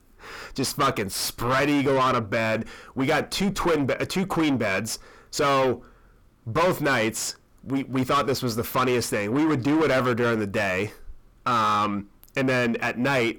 Just fucking spread eagle on a bed. We got two, twin be- two queen beds. So, both nights, we-, we thought this was the funniest thing. We would do whatever during the day. Um, and then at night,